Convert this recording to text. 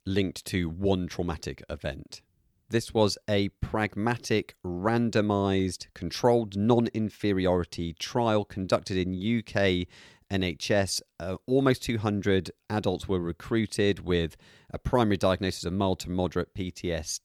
linked to one traumatic event? This was a pragmatic, randomized, controlled, non inferiority trial conducted in UK NHS. Uh, Almost 200 adults were recruited with a primary diagnosis of mild to moderate